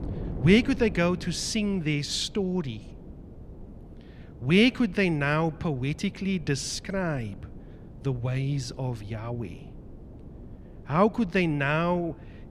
Where could they go to sing their story? Where could they now poetically describe the ways of Yahweh? How could they now